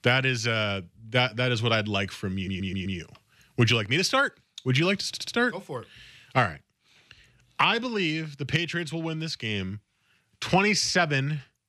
That is uh, that, that is what I'd like from you. Would you like me to start? Would you like to start? Go for it. All right. I believe the Patriots will win this game